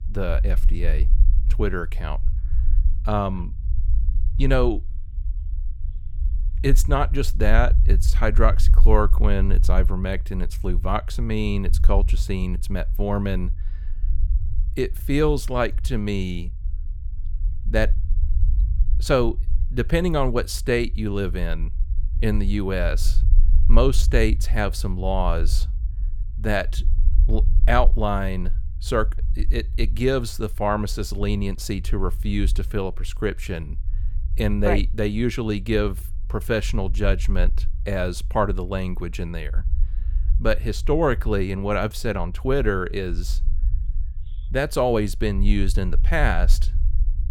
the FDA Twitter account. Um, you know, it's not just that, it's hydroxychloroquine, it's ivermectin, it's fluvoxamine, it's colchicine, it's metformin. It feels like to me that... So, depending on what state you live in, in the US, most states have some laws that l- outline sir, it, it, gives the pharmacist leniency to refuse to fill a prescription. And they, right. they usually give professional judgment as part of the language in there. But historically, and what I've said on Twitter is that's always been used in the past.